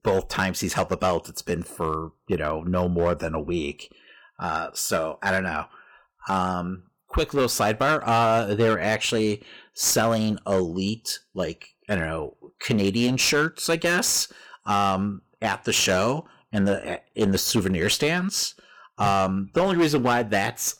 both times he's held the belt, it's been for you know no more than a week. Uh, so I don't know. Um, quick little sidebar. Uh, they're actually selling Elite like. I don't know Canadian shirts. I guess um, at the show and the in the souvenir stands. Mm-hmm. Um, the only reason why that's